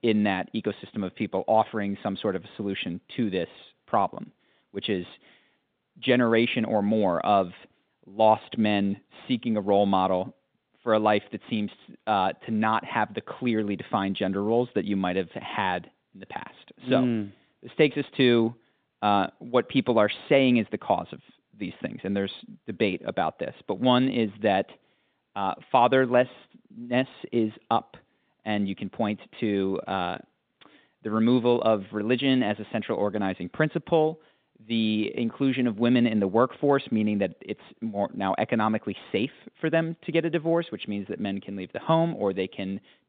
in that ecosystem of people offering some sort of a solution to this problem which is generation or more of lost men seeking a role model for a life that seems uh, to not have the clearly defined gender roles that you might have had in the past so mm. this takes us to uh, what people are saying is the cause of these things, and there's debate about this, but one is that uh, fatherlessness is up, and you can point to uh, the removal of religion as a central organizing principle, the inclusion of women in the workforce, meaning that it's more now economically safe for them to get a divorce, which means that men can leave the home or they can